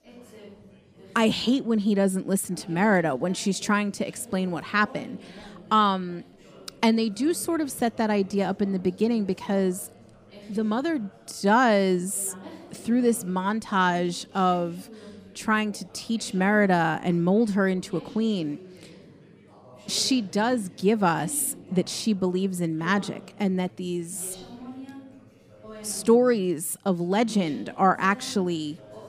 I hate when he doesn't listen to Merida when she's trying to explain what happened. Um, and they do sort of set that idea up in the beginning because the mother does, through this montage of trying to teach Merida and mold her into a queen. She does give us that she believes in magic and that these stories of legend are actually